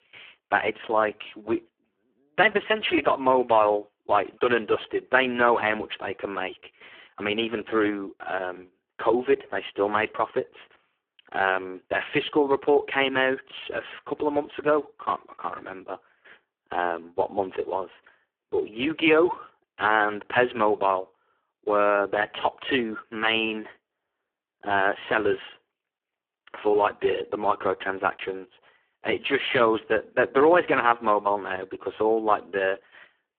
that it's like we, they've essentially got mobile like done and dusted they know how much they can make i mean even through um, covid they still made profits um, their fiscal report came out a f- couple of months ago. Can't I can't remember um, what month it was. But Yu-Gi-Oh and Pez Mobile were their top two main uh, sellers for like the the microtransactions. And it just shows that, that they're always gonna have mobile now because all like the